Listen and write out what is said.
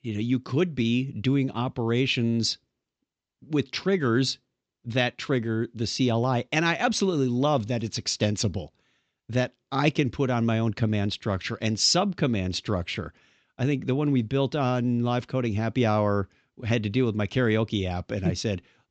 you know you could be doing operations with triggers that trigger the c l i and I absolutely love that it's extensible that I can put on my own command structure and sub command structure. I think the one we built on live coding happy hour had to deal with my karaoke app, and I said,